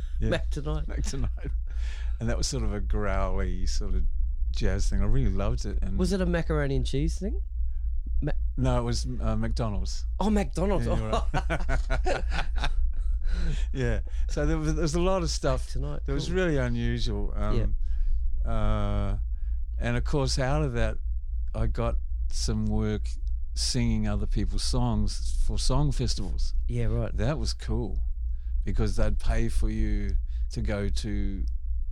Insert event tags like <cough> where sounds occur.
Mac Tonight. Mac Tonight. And that was sort of a growly, sort of jazz thing. I really loved it. And Was it a macaroni and cheese thing? Ma- no, it was uh, McDonald's. Oh, McDonald's? Yeah. Right. <laughs> <laughs> yeah. So there was, there was a lot of stuff that tonight. It cool. was really unusual. Um, yeah. Uh, and of course, out of that, I got some work singing other people's songs for song festivals. Yeah, right. That was cool because they'd pay for you to go to